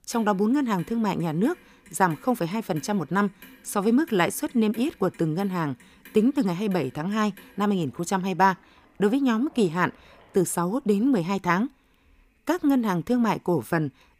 trong đó 4 ngân hàng thương mại nhà nước giảm 0,2% một năm so với mức lãi suất niêm yết của từng ngân hàng tính từ ngày 27 tháng 2 năm 2023 đối với nhóm kỳ hạn từ 6 đến 12 tháng. Các ngân hàng thương mại cổ phần